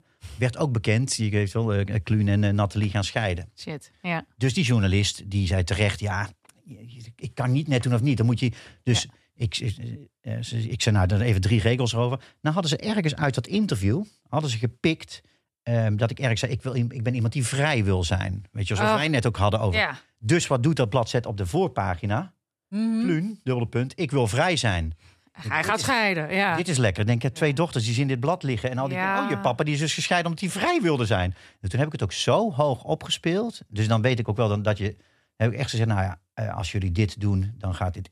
werd ook bekend: Je geeft wel, uh, Kluun en uh, Natalie gaan scheiden. Shit. Ja. Dus die journalist die zei terecht: Ja, ik kan niet net doen of niet. Dan moet je. Dus. Ja. Ik, ik zei nou dan even drie regels over. Nou hadden ze ergens uit dat interview hadden ze gepikt um, dat ik erg zei ik, wil, ik ben iemand die vrij wil zijn, weet je, zoals we oh. wij net ook hadden over. Ja. Dus wat doet dat bladzet op de voorpagina? Mm-hmm. Plun. Dubbele punt. Ik wil vrij zijn. Hij ik, gaat ik, scheiden. Ja. Dit is lekker. Denk je twee dochters die zien in dit blad liggen en al die ja. keer, oh je papa die is dus gescheiden omdat hij vrij wilde zijn. En toen heb ik het ook zo hoog opgespeeld. Dus dan weet ik ook wel dat je dan heb ik echt gezegd nou ja als jullie dit doen dan gaat dit